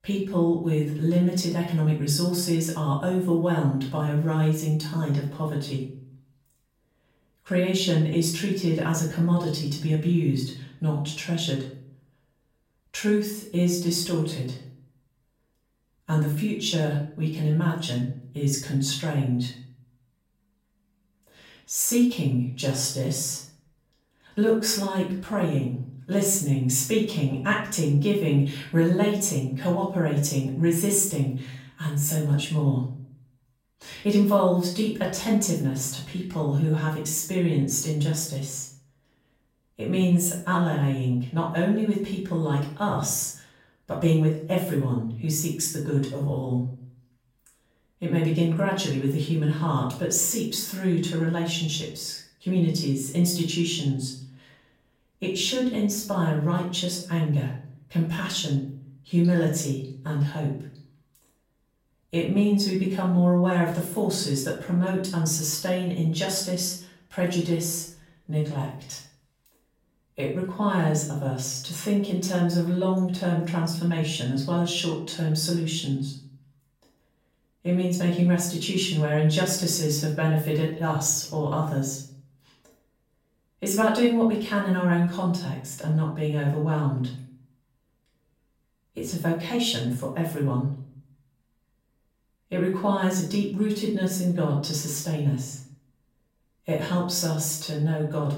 People with limited economic resources are overwhelmed by a rising tide of poverty. Creation is treated as a commodity to be abused, not treasured. Truth is distorted, and the future we can imagine is constrained. Seeking justice looks like praying. Listening, speaking, acting, giving, relating, cooperating, resisting, and so much more. It involves deep attentiveness to people who have experienced injustice. It means allying not only with people like us, but being with everyone who seeks the good of all. It may begin gradually with the human heart, but seeps through to relationships, communities, institutions. It should inspire righteous anger, compassion, humility, and hope. It means we become more aware of the forces that promote and sustain injustice, prejudice, neglect. It requires of us to think in terms of long-term transformation as well as short-term solutions. It means making restitution where injustices have benefited us or others. It's about doing what we can in our own context and not being overwhelmed. It's a vocation for everyone. It requires a deep rootedness in God to sustain us. It helps us to know God